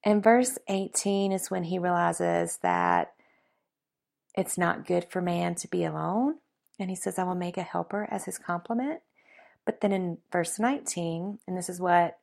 in verse 18 is when he realizes that it's not good for man to be alone and he says i will make a helper as his complement but then in verse 19 and this is what